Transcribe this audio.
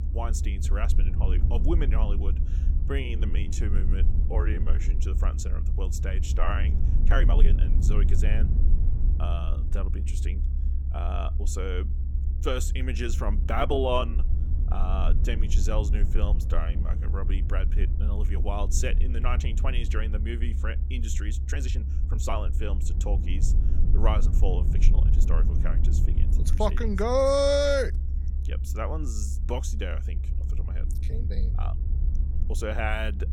Weinstein's harassment in Hollywood of women in Hollywood, bringing the Me Too movement already in motion to the front and center of the world stage, starring Carrie Mulligan and Zoe Kazan. Uh, that'll be interesting. Uh, also, first images from Babylon uh damien Chazelle's new films starring marco Robbie, Brad Pitt, and Olivia Wilde, set in the 1920s during the movie fr- industry's transition from silent films to talkies, the rise and fall of fictional and historical characters. Fig- Let's fucking go! Yep, so that one's Boxy Day, I think, off the top of my head. Kane uh also had